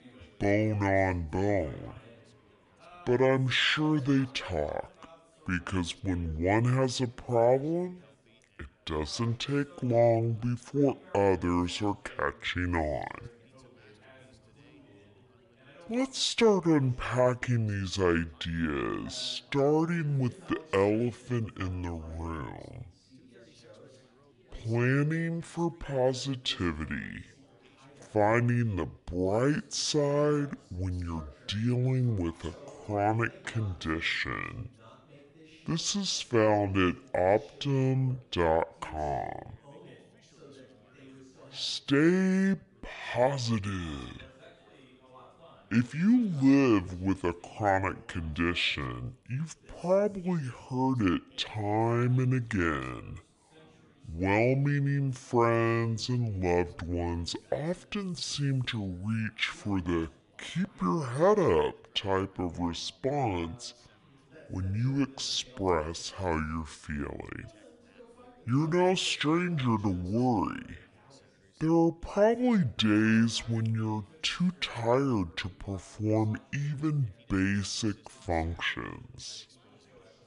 bone on bone. But I'm sure they talk, because when one has a problem, it doesn't take long before others are catching on. Let's start unpacking these ideas, starting with the elephant in the room. Planning for positivity, finding the bright side when you're dealing with a chronic condition. This is found at Optum.com. Stay positive. If you live with a chronic condition, you've probably heard it time and again. Well meaning friends and loved ones often seem to reach for the keep your head up type of response when you express how you're feeling. You're no stranger to worry. There are probably days when you're too tired to perform even basic functions.